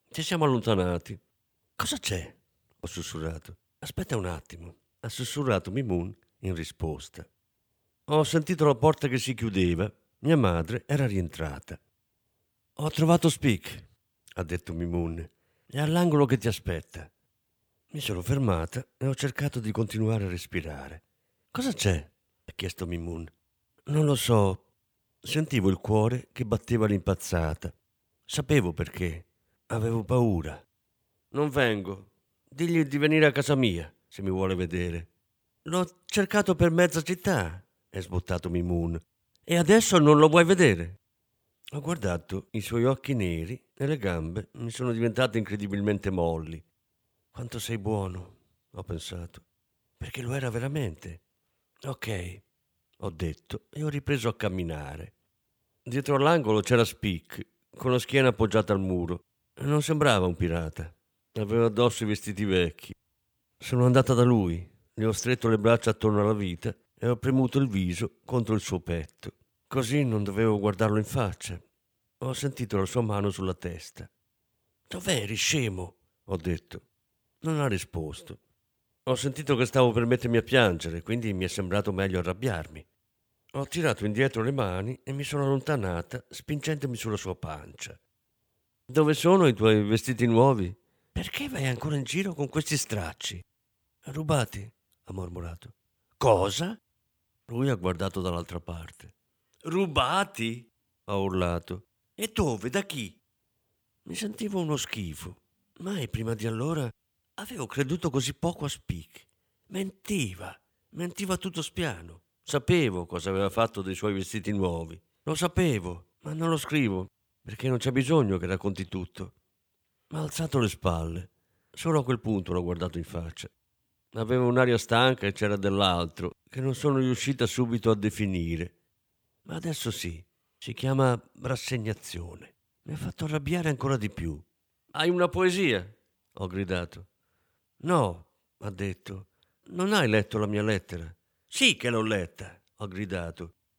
Ci siamo allontanati. Cosa c'è? ho sussurrato. Aspetta un attimo, ha sussurrato Mimun in risposta. Ho sentito la porta che si chiudeva. Mia madre era rientrata. Ho trovato Speak, ha detto Mimun. E è all'angolo che ti aspetta. Mi sono fermata e ho cercato di continuare a respirare. Cosa c'è? ha chiesto Mimun. Non lo so. Sentivo il cuore che batteva l'impazzata. Sapevo perché. Avevo paura. Non vengo. Digli di venire a casa mia, se mi vuole vedere. L'ho cercato per mezza città, è sbottato Mimun. E adesso non lo vuoi vedere. Ho guardato i suoi occhi neri e le gambe mi sono diventate incredibilmente molli. Quanto sei buono, ho pensato. Perché lo era veramente. Ok, ho detto e ho ripreso a camminare. Dietro all'angolo c'era Spick, con la schiena appoggiata al muro. Non sembrava un pirata. Aveva addosso i vestiti vecchi. Sono andata da lui, gli ho stretto le braccia attorno alla vita e ho premuto il viso contro il suo petto. Così non dovevo guardarlo in faccia. Ho sentito la sua mano sulla testa. Dov'eri scemo? ho detto. Non ha risposto. Ho sentito che stavo per mettermi a piangere, quindi mi è sembrato meglio arrabbiarmi. Ho tirato indietro le mani e mi sono allontanata spingendomi sulla sua pancia. Dove sono i tuoi vestiti nuovi? Perché vai ancora in giro con questi stracci? Rubati, ha mormorato. Cosa? Lui ha guardato dall'altra parte. Rubati? Ha urlato. E dove? Da chi? Mi sentivo uno schifo. Mai prima di allora... Avevo creduto così poco a Speak. Mentiva, Mentiva tutto spiano. Sapevo cosa aveva fatto dei suoi vestiti nuovi. Lo sapevo, ma non lo scrivo, perché non c'è bisogno che racconti tutto. Ma ha alzato le spalle. Solo a quel punto l'ho guardato in faccia. Aveva un'aria stanca e c'era dell'altro che non sono riuscita subito a definire. Ma adesso sì, si chiama rassegnazione. Mi ha fatto arrabbiare ancora di più. Hai una poesia? Ho gridato. No, ha detto. Non hai letto la mia lettera. Sì che l'ho letta, ha gridato.